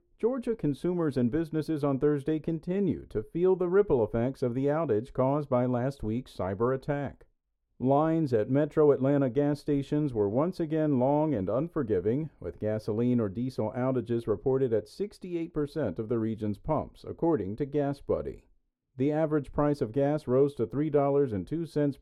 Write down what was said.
georgia consumers and businesses on thursday continue to feel the ripple effects of the outage caused by last week's cyber attack Lines at Metro Atlanta gas stations were once again long and unforgiving, with gasoline or diesel outages reported at 68% of the region's pumps, according to GasBuddy. The average price of gas rose to